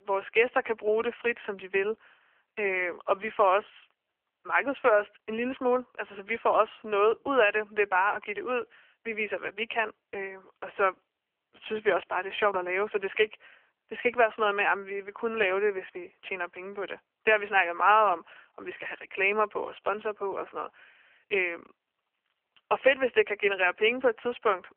vores gæster kan bruge det frit, som de vil. Og vi får også markedsførst en lille smule. Altså, så vi får også noget ud af det, ved bare at give det ud. Vi viser, hvad vi kan. Og så synes vi også bare, at det er sjovt at lave. Så det skal, ikke, det skal ikke være sådan noget med, at vi kunne lave det, hvis vi tjener penge på det. Det har vi snakket meget om, om vi skal have reklamer på og sponsor på og sådan noget. Øhm, og fedt, hvis det kan generere penge på et tidspunkt,